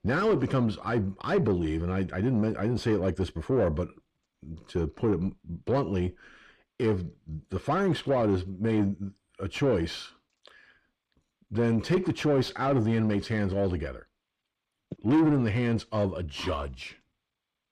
now it becomes, i, I believe, and I, I, didn't, I didn't say it like this before, but to put it bluntly, if the firing squad has made a choice, then take the choice out of the inmates' hands altogether. leave it in the hands of a judge,